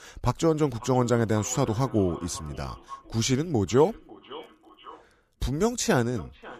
박지원 전 국정원장에 대한 수사도 하고 있습니다. 구실은 뭐죠? 분명치 않은